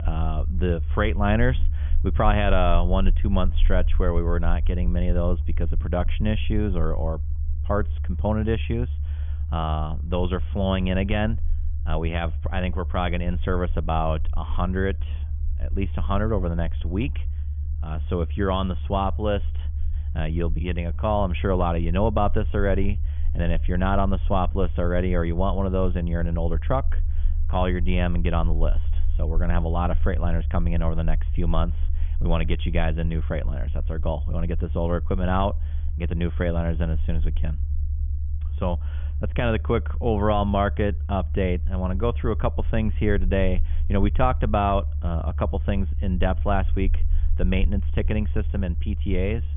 uh, the freight liners. We probably had a one to two month stretch where we were not getting many of those because of production issues or, or parts component issues. Uh, those are flowing in again. Uh, we have I think we're probably going to in service about a hundred, at least a 100 over the next week. Uh, so if you're on the swap list, uh, you'll be getting a call. I'm sure a lot of you know about this already. And then, if you're not on the swap list already or you want one of those and you're in an older truck, call your DM and get on the list. So, we're going to have a lot of Freightliners coming in over the next few months. We want to get you guys in new Freightliners. That's our goal. We want to get this older equipment out and get the new Freightliners in as soon as we can. So that's kind of the quick overall market update. I want to go through a couple things here today. You know, we talked about uh, a couple things in depth last week the maintenance ticketing system and PTAs.